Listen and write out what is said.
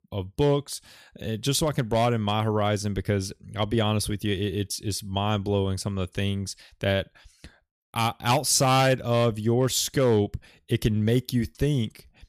of books, uh, just so I can broaden my horizon. Because I'll be honest with you, it, it's it's mind blowing some of the things that uh, outside of your scope it can make you think